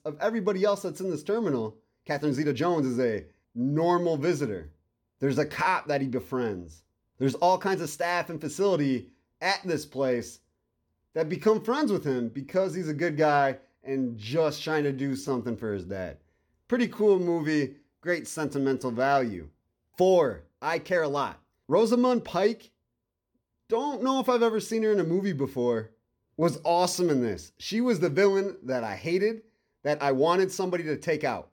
of everybody else that's in this terminal. Catherine Zeta Jones is a normal visitor, there's a cop that he befriends, there's all kinds of staff and facility at this place that become friends with him because he's a good guy and just trying to do something for his dad. Pretty cool movie, great sentimental value. Four, I Care a Lot, Rosamund Pike. Don't know if I've ever seen her in a movie before. Was awesome in this. She was the villain that I hated, that I wanted somebody to take out.